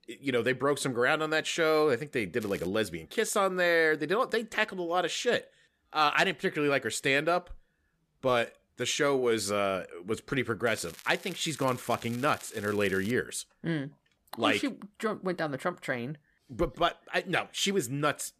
You know they broke some ground on that show. I think they did like a lesbian kiss on there. They did a- they tackled a lot of shit. Uh, I didn't particularly like her stand up, but the show was uh was pretty progressive. I think she's gone fucking nuts in her later years. Mm. Like well, she went down the Trump train. But but I, no, she was nuts